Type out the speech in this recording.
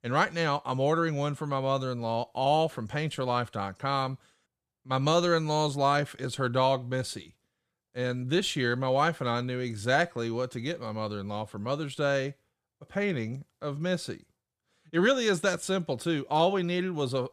and right now i'm ordering one for my mother-in-law all from paintyourlife.com. My mother in law's life is her dog, Missy. And this year, my wife and I knew exactly what to get my mother in law for Mother's Day a painting of Missy. It really is that simple, too. All we needed was a,